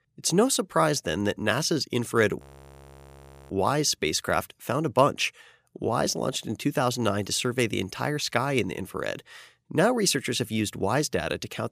It's no surprise, then, that NASA's infrared WISE spacecraft found a bunch. WISE launched in 2009 to survey the entire sky in the infrared. Now, researchers have used WISE data to